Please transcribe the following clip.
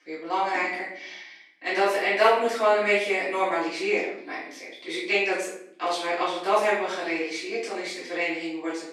weer belangrijker. En dat, en dat moet gewoon een beetje normaliseren, wat mij betreft. Dus ik denk dat als we, als we dat hebben gerealiseerd, dan is de vereniging wordt